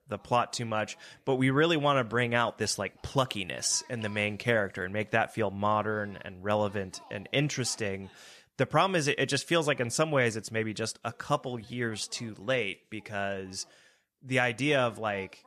the plot too much, but we really want to bring out this like pluckiness in the main character and make that feel modern and relevant and interesting. The problem is, it, it just feels like in some ways it's maybe just a couple years too late because the idea of like